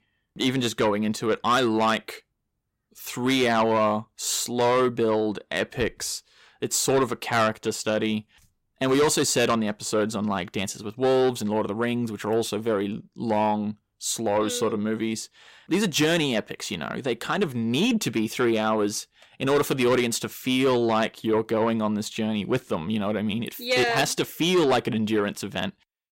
even just going into it. I like three hour, slow build, epics. It's sort of a character study and we also said on the episodes on like dances with wolves and lord of the rings which are also very long slow mm-hmm. sort of movies these are journey epics you know they kind of need to be three hours in order for the audience to feel like you're going on this journey with them you know what i mean it, yeah. it has to feel like an endurance event